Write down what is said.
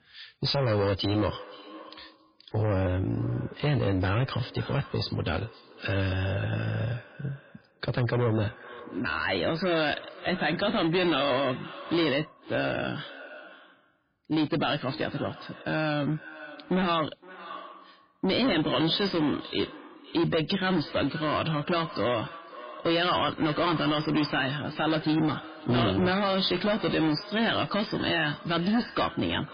vi selger jo våre timer. Og Er det en bærekraftig forretningsmodell? Eh, hva tenker du om det? Nei, altså Jeg tenker at den begynner å bli litt uh, lite bærekraftig etter hvert. Uh, vi, har, vi er en bransje som i, i begrensa grad har klart å, å gjøre noe annet enn det som du sier, selge timer. Mm. Vi har ikke klart å demonstrere hva som er verdiskapningen